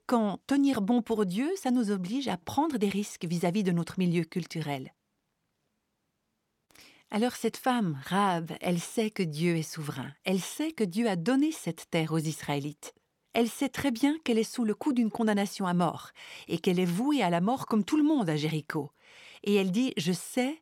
quand tenir bon pour Dieu, ça nous oblige à prendre des risques vis-à-vis de notre milieu culturel. Alors cette femme rave, elle sait que Dieu est souverain, elle sait que Dieu a donné cette terre aux Israélites, elle sait très bien qu'elle est sous le coup d'une condamnation à mort et qu'elle est vouée à la mort comme tout le monde à Jéricho. Et elle dit, je sais